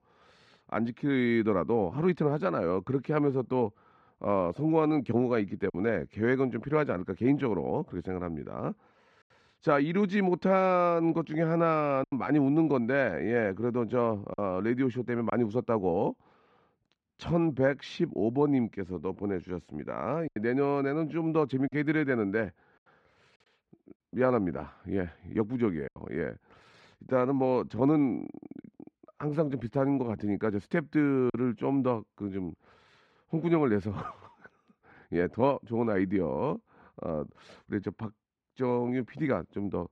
안 지키더라도 하루 이틀 은 하잖아요. 그렇게 하면서 또 어, 성공하는 경우가 있기 때문에 계획은 좀 필요하지 않을까 개인적으로 그렇게 생각 합니다. 자, 이루지 못한 것 중에 하나는 많이 웃는 건데, 예, 그래도 저, 어, 라디오 쇼 때문에 많이 웃었다고, 1115번님께서도 보내주셨습니다. 예, 내년에는 좀더 재밌게 해드려야 되는데, 미안합니다. 예, 역부족이에요. 예. 일단은 뭐, 저는 항상 좀 비슷한 것 같으니까, 스탭들을 좀 더, 그 좀, 홍군형을 내서, 예, 더 좋은 아이디어, 어, 우리 저, 박, 정유 PD가 좀더